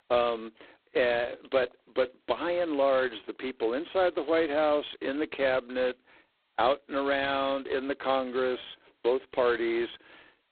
Um, and, but, but by and large, the people inside the White House, in the cabinet, out and around, in the Congress, both parties.